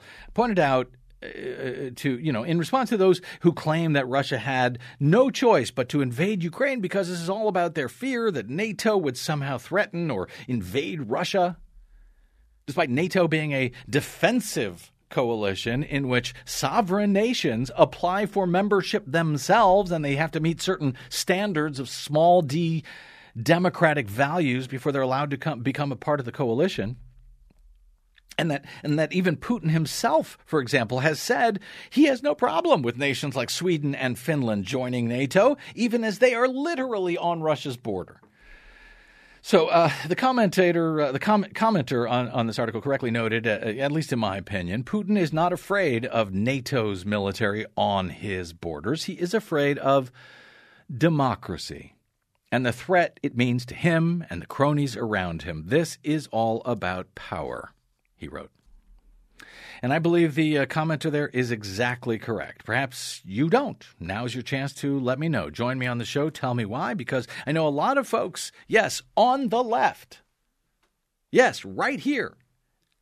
pointed out. Uh, to, you know, in response to those who claim that Russia had no choice but to invade Ukraine because this is all about their fear that NATO would somehow threaten or invade Russia, despite NATO being a defensive coalition in which sovereign nations apply for membership themselves and they have to meet certain standards of small d democratic values before they're allowed to come, become a part of the coalition. And that, and that even Putin himself, for example, has said he has no problem with nations like Sweden and Finland joining NATO, even as they are literally on Russia's border. So uh, the commentator, uh, the com- commenter on, on this article correctly noted, uh, at least in my opinion, Putin is not afraid of NATO's military on his borders. He is afraid of democracy and the threat it means to him and the cronies around him. This is all about power. He wrote. And I believe the uh, commenter there is exactly correct. Perhaps you don't. Now's your chance to let me know. Join me on the show. Tell me why. Because I know a lot of folks, yes, on the left. Yes, right here